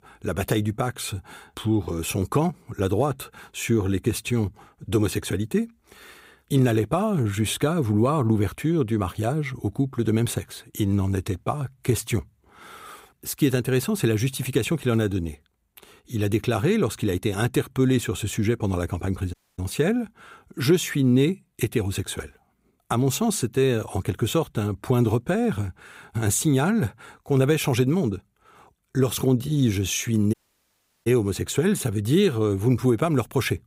la bataille du Pax pour son camp, la droite, sur les questions d'homosexualité, il n'allait pas jusqu'à vouloir l'ouverture du mariage aux couples de même sexe. Il n'en était pas question. Ce qui est intéressant, c'est la justification qu'il en a donnée. Il a déclaré, lorsqu'il a été interpellé sur ce sujet pendant la campagne présidentielle, je suis né hétérosexuel. À mon sens, c'était en quelque sorte un point de repère, un signal qu'on avait changé de monde. Lorsqu'on dit je suis né homosexuel, ça veut dire vous ne pouvez pas me le reprocher. Ce